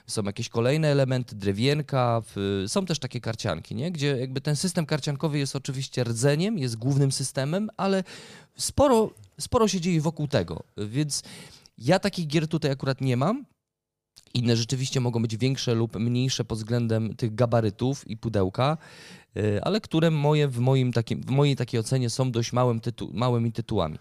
są jakieś kolejne elementy, drewienka, f- są też takie karcianki, nie? gdzie jakby ten system karciankowy jest oczywiście rdzeniem, jest głównym systemem, ale sporo, sporo się dzieje wokół tego, więc ja takich gier tutaj akurat nie mam. Inne rzeczywiście mogą być większe lub mniejsze pod względem tych gabarytów i pudełka, ale które moje, w, moim takim, w mojej takiej ocenie są dość małym tytuł, małymi tytułami.